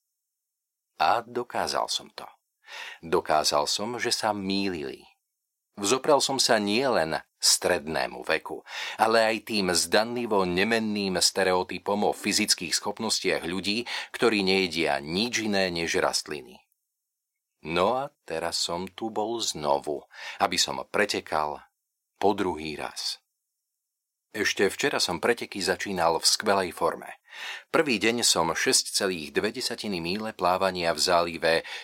A dokázal som to. Dokázal som, že sa mýlili. Vzopral som sa nielen strednému veku, ale aj tým zdanlivo nemenným stereotypom o fyzických schopnostiach ľudí, ktorí nejedia nič iné než rastliny. No a teraz som tu bol znovu, aby som pretekal po druhý raz. Ešte včera som preteky začínal v skvelej forme. Prvý deň som 6,2 míle plávania v zálive